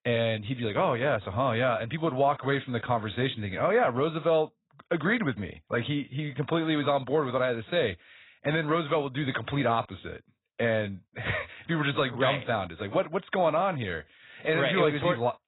and he'd be like, "Oh yeah, so huh, yeah." And people would walk away from the conversation thinking, "Oh yeah, Roosevelt agreed with me." Like he he completely was on board with what I had to say. And then Roosevelt would do the complete opposite. And people were just like right. dumbfounded, It's like what What's going on here? And people right. like, is sort- he